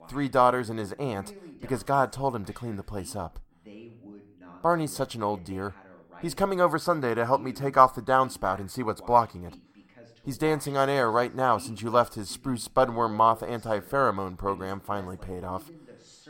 three daughters, and his aunt because God told him to clean the place up. Barney's such an old dear. He's coming over Sunday to help me take off the downspout and see what's blocking it. He's dancing on air right now since you left his spruce budworm moth anti program finally paid off.